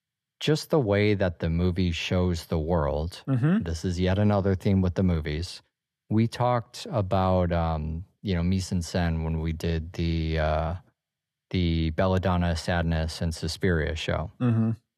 just the way that the movie shows the world mm-hmm. this is yet another theme with the movies we talked about um you know me Sen when we did the uh the Belladonna Sadness and Suspiria show. Mm-hmm.